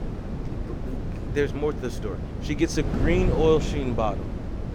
There's more to the story. She gets a green oil sheen bottle,